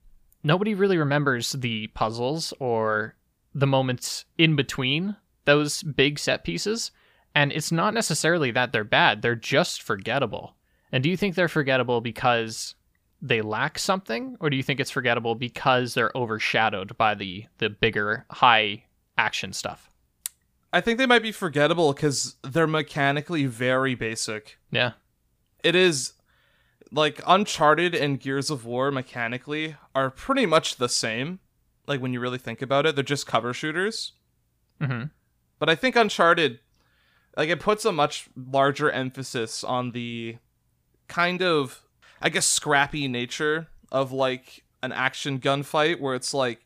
nobody really remembers the puzzles or the moments in between those big set pieces. And it's not necessarily that they're bad, they're just forgettable. And do you think they're forgettable because they lack something, or do you think it's forgettable because they're overshadowed by the the bigger high action stuff? I think they might be forgettable because they're mechanically very basic. Yeah. It is like Uncharted and Gears of War mechanically are pretty much the same. Like when you really think about it, they're just cover shooters. Mm-hmm. But I think Uncharted, like it puts a much larger emphasis on the kind of, I guess, scrappy nature of like an action gunfight where it's like